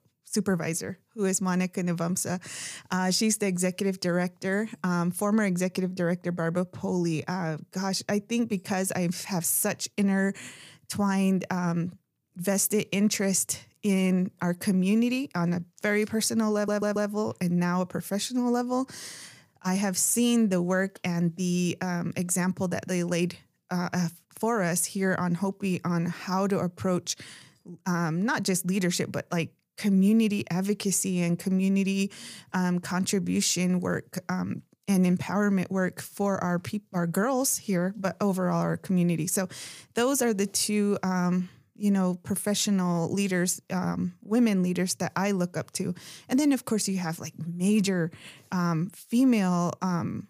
supervisor who is Monica Navamsa. Uh, she's the executive director, um, former executive director, Barbara Poli. Uh, gosh, I think because I have such intertwined, um, vested interest in our community on a very personal level and now a professional level i have seen the work and the um, example that they laid uh, for us here on hopi on how to approach um, not just leadership but like community advocacy and community um, contribution work um, and empowerment work for our people our girls here but overall our community so those are the two um, you know, professional leaders, um, women leaders that I look up to. And then, of course, you have like major um, female um,